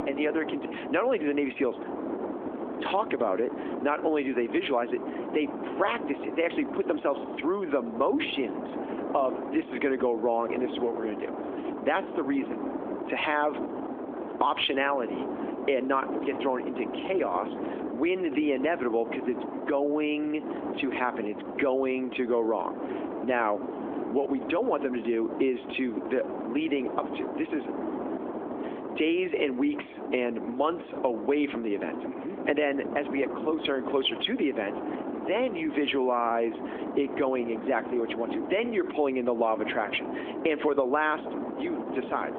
any other. Cont- Not only do the Navy SEALs Talk about it, not only do they visualize it, they practice it. They actually put themselves through the motions of this is going to go wrong and this is what we're going to do. That's the reason to have optionality and not get thrown into chaos, win the inevitable, because it's going to happen. It's going to go wrong. Now, what we don't want them to do is to the leading up to this is. Days and weeks and months away from the event. Mm-hmm. And then as we get closer and closer to the event, then you visualize it going exactly what you want to. Then you're pulling in the law of attraction. And for the last, you decide